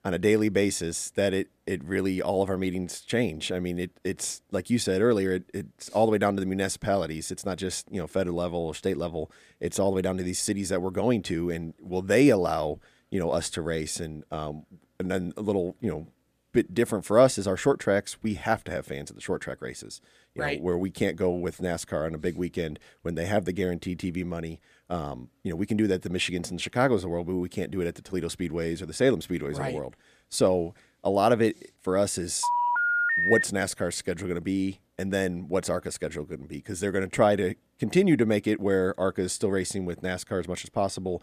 on a daily basis that it it really all of our meetings change. I mean, it it's like you said earlier, it, it's all the way down to the municipalities. It's not just you know federal level or state level. It's all the way down to these cities that we're going to, and will they allow you know us to race? And um, and then a little you know bit different for us is our short tracks we have to have fans at the short track races you right know, where we can't go with nascar on a big weekend when they have the guaranteed tv money um you know we can do that at the michigan's and the chicago's the world but we can't do it at the toledo speedways or the salem speedways right. in the world so a lot of it for us is what's nascar's schedule going to be and then what's arca's schedule going to be because they're going to try to continue to make it where arca is still racing with nascar as much as possible